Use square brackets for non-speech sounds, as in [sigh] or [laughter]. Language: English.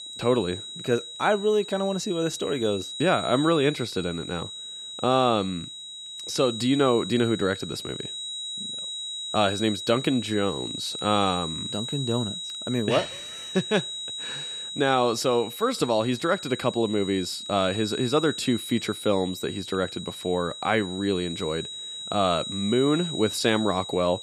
Totally. Because I really kind of want to see where the story goes. Yeah, I'm really interested in it now. Um. So do you know do you know who directed this movie? Uh, his name's Duncan Jones. Um, Duncan Donuts. I mean, what? [laughs] now, so first of all, he's directed a couple of movies. Uh, his, his other two feature films that he's directed before, I really enjoyed uh, Moon with Sam Rockwell,